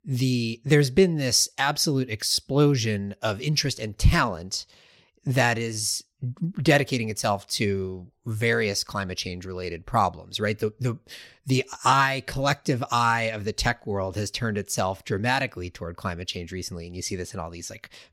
the there's been this absolute explosion of interest and talent that is dedicating itself to various climate change related problems, right? The, the the eye, collective eye of the tech world has turned itself dramatically toward climate change recently. And you see this in all these like